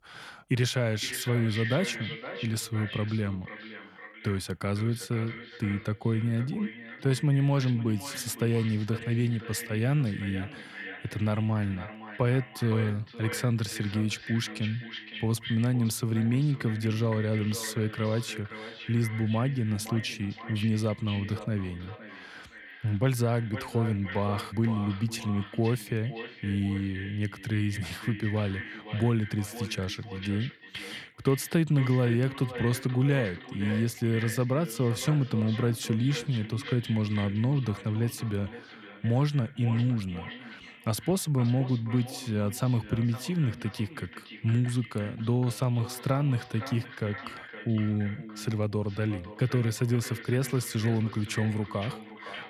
и решаешь свою задачу или свою проблему, то есть оказывается, ты такой не один. То есть мы не можем быть в состоянии вдохновения постоянно, и это нормально. Поэт Александр Сергеевич Пушкин по воспоминаниям современников держал рядом со своей кроватью лист бумаги на случай внезапного вдохновения. Бальзак, Бетховен, Бах были любителями кофе, и некоторые из них выпивали более 30 чашек в день. Кто-то стоит на голове, а кто-то просто гуляет. И если разобраться во всем этом и убрать все лишнее, то сказать можно одно, вдохновлять себя можно и нужно. А способы могут быть от самых примитивных, таких как музыка, до самых странных, таких как у Сальвадора Дали, который садился в кресло с тяжелым ключом в руках,